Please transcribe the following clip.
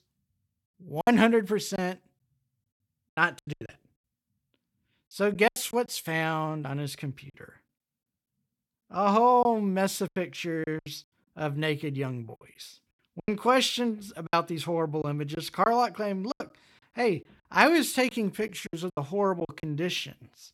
one hundred percent, not to do that. So, guess what's found on his computer? A whole mess of pictures of naked young boys. When questioned about these horrible images, Carlott claimed, "Look, hey, I was taking pictures of the horrible conditions,